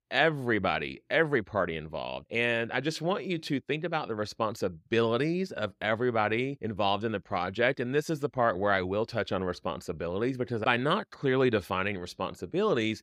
everybody, every party involved. And I just want you to think about the responsibilities of everybody involved in. The project. And this is the part where I will touch on responsibilities because by not clearly defining responsibilities,